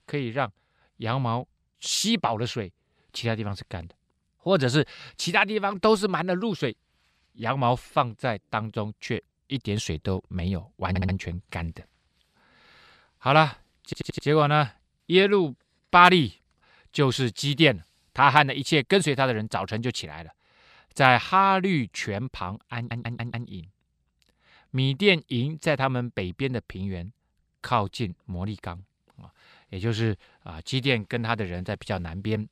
可以让羊毛吸饱了水，其他地方是干的，或者是其他地方都是满的露水，羊毛放在当中却。一点水都没有，完全干的。好了，结果呢？耶路巴利就是基甸，他和一切跟随他的人，早晨就起来了，在哈绿泉旁安营。米甸营在他们北边的平原，靠近摩利冈，也就是啊，基甸跟他的人在比较南边